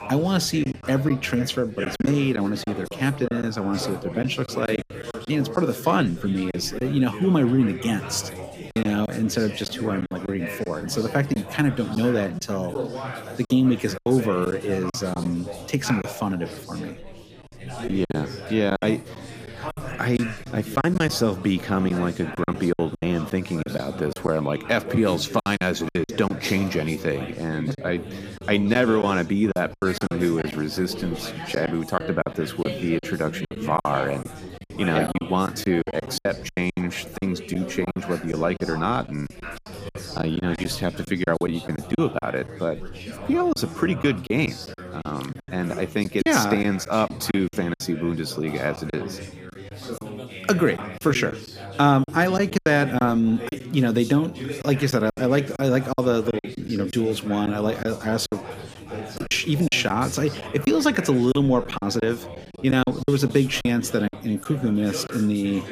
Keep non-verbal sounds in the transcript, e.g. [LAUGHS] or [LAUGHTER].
i want to see every transfer everybody's made i want to see who their captain is i want to see what their bench looks like and you know, it's part of the fun for me is you know who am i rooting against you know instead of just who i'm like rooting for and so the fact that you kind of don't know that until the game week is over is um take some of the fun out of it for me yeah yeah i I I find myself becoming like a grumpy old man thinking about this, where I'm like FPL is fine as it is. Don't change anything, and [LAUGHS] I I never want to be that person who is resistant to change. I mean, we talked about this with the introduction of VAR, and you know yeah. you want to accept change. Things do change whether you like it or not, and uh, you know you just have to figure out what you're going to do about it. But FPL is a pretty good game, um, and I think it yeah. stands up to Fantasy Bundesliga as it is. Agreed, for sure. Um, I like that. Um, I, you know, they don't like you said. I, I like I like all the little you know duels. won. I like. I also even shots. I It feels like it's a little more positive. You know, there was a big chance that and an Cuckoo missed in the